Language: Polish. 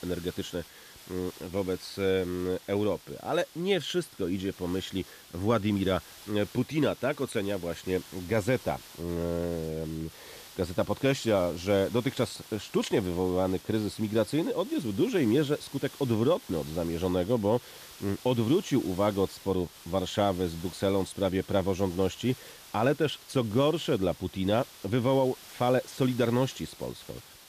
energetyczny wobec Europy. Ale nie wszystko idzie po myśli Władimira Putina. Tak ocenia właśnie gazeta. Gazeta podkreśla. Że dotychczas sztucznie wywoływany kryzys migracyjny odniósł w dużej mierze skutek odwrotny od zamierzonego, bo odwrócił uwagę od sporu Warszawy z Brukselą w sprawie praworządności, ale też, co gorsze dla Putina, wywołał falę solidarności z Polską.